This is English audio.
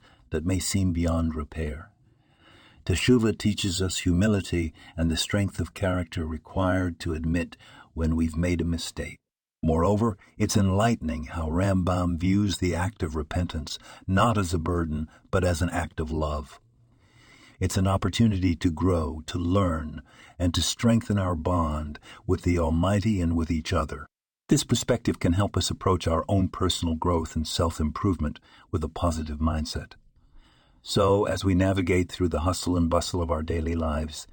that may seem beyond repair. Teshuvah teaches us humility and the strength of character required to admit when we've made a mistake. Moreover, it's enlightening how Rambam views the act of repentance not as a burden, but as an act of love. It's an opportunity to grow, to learn, and to strengthen our bond with the Almighty and with each other. This perspective can help us approach our own personal growth and self-improvement with a positive mindset. So, as we navigate through the hustle and bustle of our daily lives,